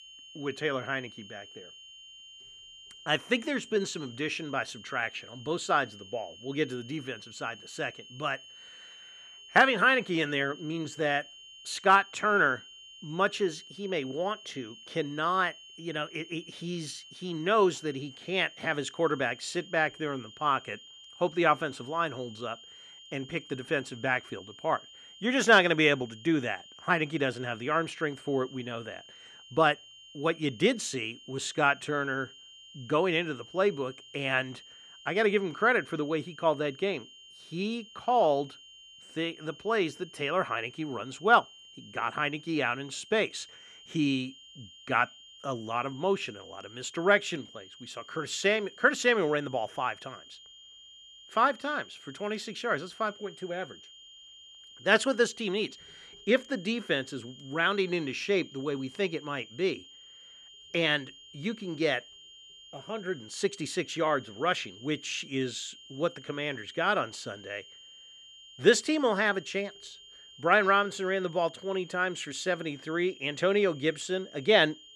with Taylor Heineke back there. I think there's been some addition by subtraction on both sides of the ball. We'll get to the defensive side in a second, but having Heineke in there means that Scott Turner, much as he may want to, cannot. You know, he's he knows that he can't have his quarterback sit back there in the pocket, hope the offensive line holds up, and pick the defensive backfield apart. You're just not going to be able to do that. Heineke doesn't have the arm strength for it. We know that. But what you did see was Scott Turner going into the playbook, and I got to give him credit for the way he called that game. He called the, the plays that Taylor Heineke runs well. He got Heineke out in space. He got a lot of motion and a lot of misdirection plays. We saw Curtis Samuel. Curtis Samuel ran the ball five times, five times for 26 yards. That's 5.2 average. That's what this team needs. If the defense is rounding into shape the way we think it might be, and you can get 166 yards of rushing, which is what the commanders got on Sunday, this team will have a chance. Brian Robinson ran the ball 20 times for 73. Antonio Gibson, again,